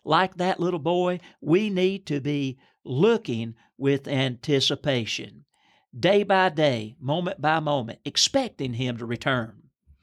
like that little boy. We need to be Looking with anticipation, day by day, moment by moment, expecting him to return.